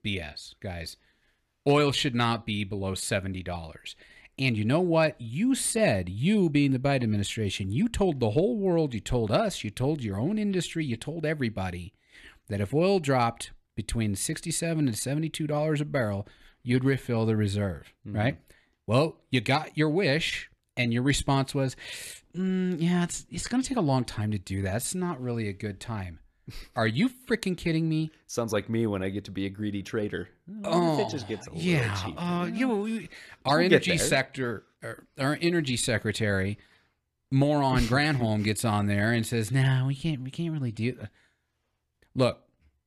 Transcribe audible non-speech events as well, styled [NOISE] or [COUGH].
bs guys Oil should not be below $70. And you know what? You said, you being the Biden administration, you told the whole world, you told us, you told your own industry, you told everybody that if oil dropped between $67 and $72 a barrel, you'd refill the reserve, mm-hmm. right? Well, you got your wish, and your response was, mm, yeah, it's, it's going to take a long time to do that. It's not really a good time. Are you freaking kidding me? Sounds like me when I get to be a greedy trader. Oh, it just gets Oh, yeah. Little cheaper, uh, you know? we, we, our we'll energy sector, or our energy secretary, moron [LAUGHS] Granholm gets on there and says, "No, nah, we can't. We can't really do that." Look,